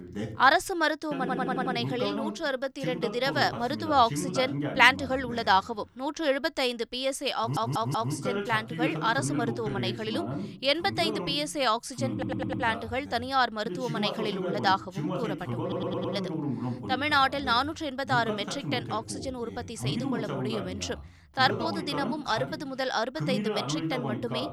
அரசு மருத்துவமனைகளில் நூற்று அறுபத்தி இரண்டு திரவ மருத்துவ ஆக்ஸிஜன் பிளான்ட்கள் உள்ளதாகவும் நூற்று எழுபத்தைந்து பி எஸ் ஏ ஆக்ஸிஜன் பிளான்ட்கள் அரசு மருத்துவமனைகளிலும் எண்பத்தைந்து பி எஸ் ஏ ஆக்ஸிஜன் பிளாண்டுகள் தனியார் மருத்துவமனைகளில் உள்ளதாகவும் கூறப்பட்டுள்ளது தமிழ்நாட்டில் நானூற்று எண்பத்தி ஆறு மெட்ரிக் டன் ஆக்ஸிஜன் உற்பத்தி செய்து கொள்ள முடியும் என்றும் தற்போது தினமும் அறுபது முதல் அறுபத்தைந்து மெட்ரிக் டன் மட்டுமே